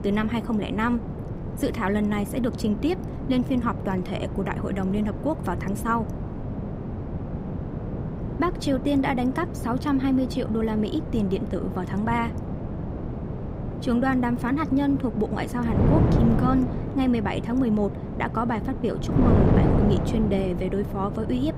từ năm 2005. Dự thảo lần này sẽ được trình tiếp lên phiên họp toàn thể của Đại hội đồng Liên Hợp Quốc vào tháng sau. Bắc Triều Tiên đã đánh cắp 620 triệu đô la Mỹ tiền điện tử vào tháng 3. Trưởng đoàn đàm phán hạt nhân thuộc Bộ Ngoại giao Hàn Quốc Kim Kon ngày 17 tháng 11 đã có bài phát biểu chúc mừng tại hội nghị chuyên đề về đối phó với uy hiếp